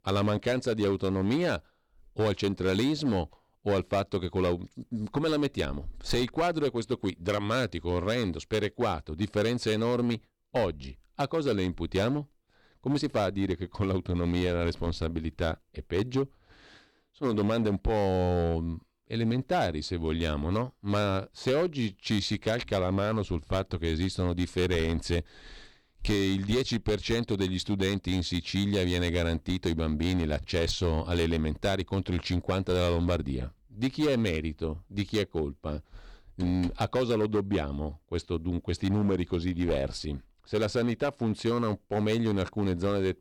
Alla mancanza di autonomia o al centralismo o al fatto che con l'autonomia... Come la mettiamo? Se il quadro è questo qui, drammatico, orrendo, sperequato, differenze enormi, oggi a cosa le imputiamo? Come si fa a dire che con l'autonomia la responsabilità è peggio? Sono domande un po' elementari, se vogliamo, no? Ma se oggi ci si calca la mano sul fatto che esistono differenze che il 10% degli studenti in Sicilia viene garantito ai bambini l'accesso alle elementari contro il 50% della Lombardia. Di chi è merito? Di chi è colpa? Mm, a cosa lo dobbiamo, Questo, dun, questi numeri così diversi? Se la sanità funziona un po' meglio in alcune zone del